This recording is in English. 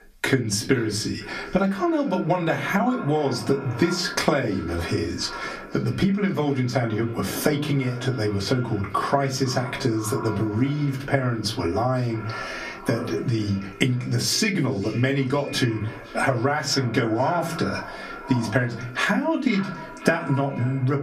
conspiracy. But I can't help but wonder how it was that this claim of his, that the people involved in Sandy Hook were faking it, that they were so called crisis actors, that the bereaved parents were lying that the in, the signal that many got to harass and go after these parents how did that not